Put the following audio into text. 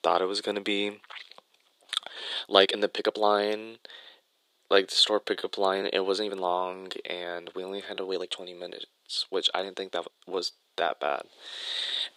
thought it was gonna be like in the pickup line like the store pickup line it wasn't even long and we only had to wait like 20 minutes which i didn't think that was that bad